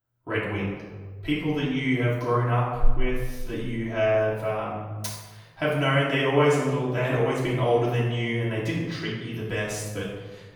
Red wing. People that you have grown up with, that you have um, have known, they always a little they had always been older than you and they didn't treat you the best, but